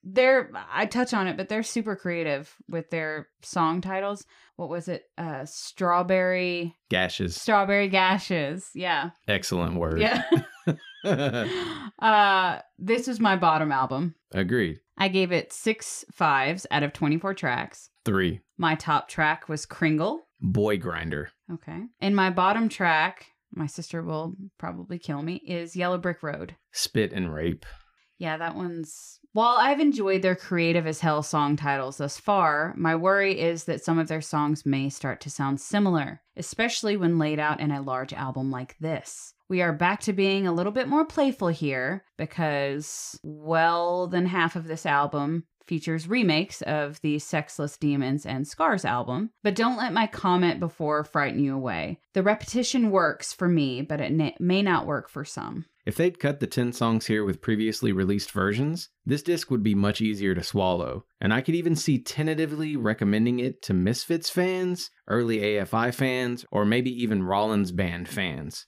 they're I touch on it but they're super creative with their song titles what was it uh strawberry gashes strawberry gashes yeah excellent word yeah. uh this is my bottom album agreed i gave it six fives out of twenty four tracks three my top track was kringle boy grinder okay and my bottom track my sister will probably kill me is yellow brick road spit and rape yeah, that one's. While I've enjoyed their creative as hell song titles thus far, my worry is that some of their songs may start to sound similar, especially when laid out in a large album like this. We are back to being a little bit more playful here because well, then half of this album features remakes of the Sexless Demons and Scars album. But don't let my comment before frighten you away. The repetition works for me, but it n- may not work for some. If they'd cut the 10 songs here with previously released versions, this disc would be much easier to swallow, and I could even see tentatively recommending it to Misfits fans, early AFI fans, or maybe even Rollins band fans.